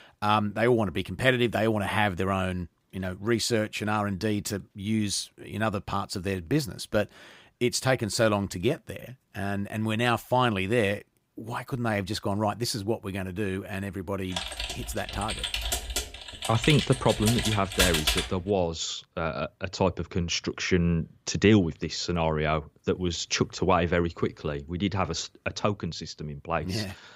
um, they all want to be competitive. They all want to have their own you know research and R and D to use in other parts of their business. But it's taken so long to get there, and, and we're now finally there. Why couldn't they have just gone right? This is what we're going to do, and everybody hits that target. I think the problem that you have there is that there was a, a type of construction to deal with this scenario that was chucked away very quickly. We did have a, a token system in place